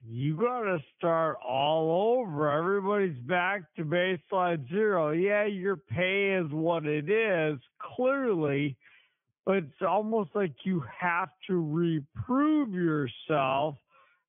you got to start all over everybody's back to baseline zero yeah your pay is what it is clearly but it's almost like you have to reprove yourself